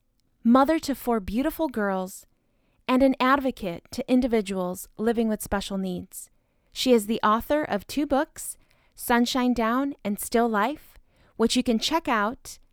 mother to four beautiful girls, and an advocate to individuals living with special needs. She is the author of two books, Sunshine Down and Still Life. Which you can check out